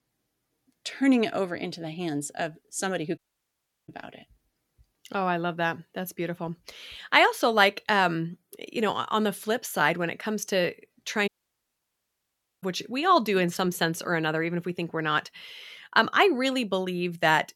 turning it over into the hands of somebody who about it. Oh, i love that. That's beautiful. I also like um you know, on the flip side when it comes to trying love, which we all do in some sense or another even if we think we're not. Um i really believe that